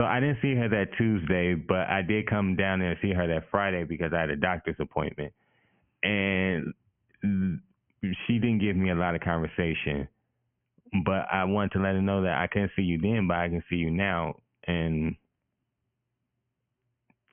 I didn't see her that Tuesday, but I did come down there and see her that Friday because I had a doctor's appointment, and she didn't give me a lot of conversation. But I wanted to let her know that I can not see you then, but I can see you now, and